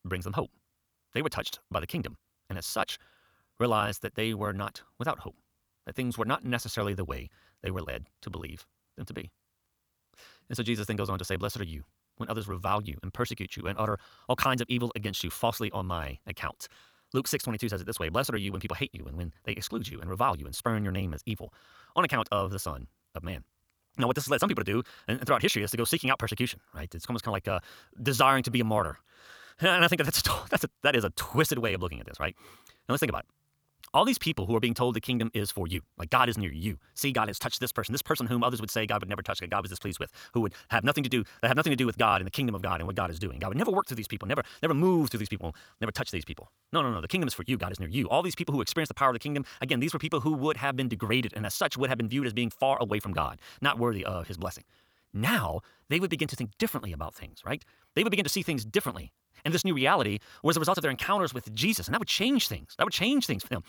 brings them hope. They were touched by the kingdom, and as such, realized that they were not without hope, that things were not necessarily the way they were led to believe them to be. And so Jesus then goes on to say, Blessed are you when others revile you and persecute you and utter all kinds of evil against you falsely on my account. Luke six twenty two says it this way Blessed are you when people hate you and when they exclude you and revile you and spurn your name as evil. On account of the son of man. Now, what this has led some people to do, and throughout history, is to go seeking out persecution. Right? It's almost kind of like uh, desiring to be a martyr. And I think that that's that's a, that is a twisted way of looking at this, right? Now, let's think about it. All these people who are being told the kingdom is for you, like God is near you. See, God has touched this person, this person whom others would say God would never touch, that God was displeased with, who would have nothing to do that have nothing to do with God and the kingdom of God and what God is doing. God would never work through these people, never, never move through these people, never touch these people. No, no, no. The kingdom is for you. God is near you. All these people who experienced the power of the kingdom, again, these were people who would have been degraded and as such would have been viewed as being far away from God, not worthy of his blessing now they would begin to think differently about things right they would begin to see things differently and this new reality was the result of their encounters with jesus and that would change things that would change things for them